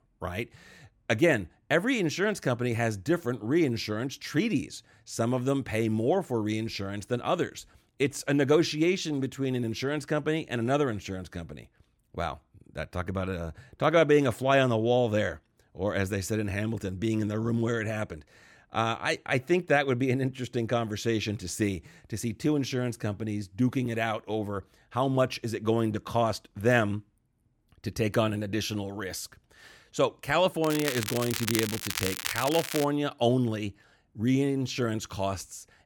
right? Again, every insurance company has different reinsurance treaties. Some of them pay more for reinsurance than others. It's a negotiation between an insurance company and another insurance company. Wow, that talk about a talk about being a fly on the wall there, or as they said in Hamilton, being in the room where it happened. Uh, i I think that would be an interesting conversation to see to see two insurance companies duking it out over how much is it going to cost them to take on an additional risk so California is going to be able to take california only reinsurance costs